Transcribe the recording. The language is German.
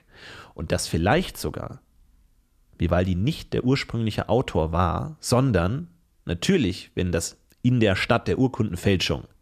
Und dass vielleicht sogar Vivaldi nicht der ursprüngliche Autor war, sondern natürlich, wenn das in der Stadt der Urkundenfälschung,